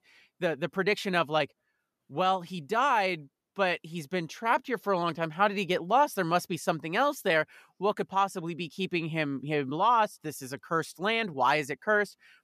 the the prediction of like well he died but he's been trapped here for a long time how did he get lost there must be something else there what could possibly be keeping him him lost this is a cursed land why is it cursed